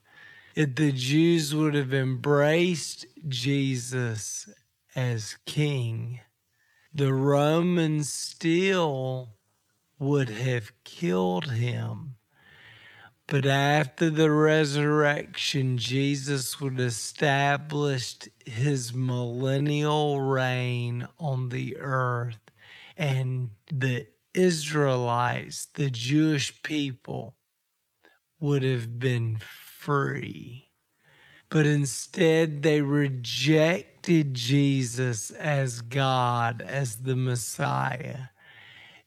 the jews would have embraced jesus as king the romans still would have killed him but after the resurrection jesus would have established his millennial reign on the earth and the israelites the jewish people would have been free but instead they rejected jesus as god as the messiah